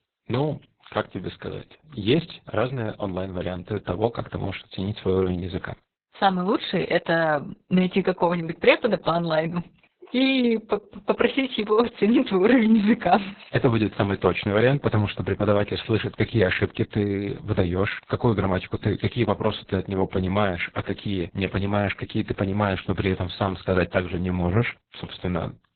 Ну, как тебе сказать? Есть разные онлайн-варианты того, как ты можешь оценить свой уровень языка. Самый лучший — это найти какого-нибудь препода по онлайну. И попросить его оценить твой уровень языка. Это будет самый точный вариант, потому что преподаватель слышит, какие ошибки ты выдаешь, какую грамматику ты, какие вопросы ты от него понимаешь, а какие не понимаешь, какие ты понимаешь, но при этом сам сказать также не можешь. Собственно,